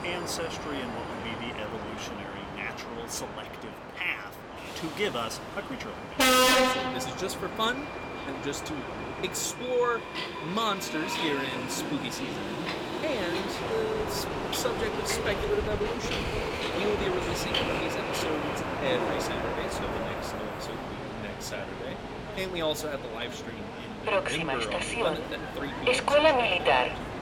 ancestry and what would be the evolutionary, natural, selective path to give us a creature like that? Precisely. This is just for fun and just to explore. Monsters here in spooky season and the s- subject of speculative evolution. We will be releasing one of these episodes every Saturday, so the next new episode will be next Saturday. And we also have the live stream in November on the 11th at 3 p.m., so check that out.